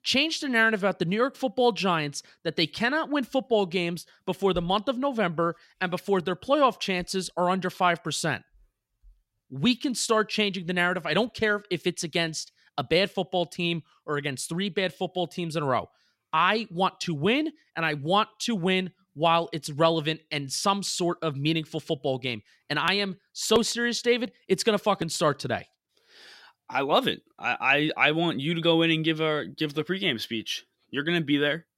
change the narrative about the New York football giants that they cannot win football games before the month of November and before their playoff chances are under 5%. We can start changing the narrative. I don't care if it's against a bad football team or against three bad football teams in a row. I want to win and I want to win. While it's relevant and some sort of meaningful football game, and I am so serious, David, it's going to fucking start today. I love it. I, I, I want you to go in and give a give the pregame speech. You're going to be there.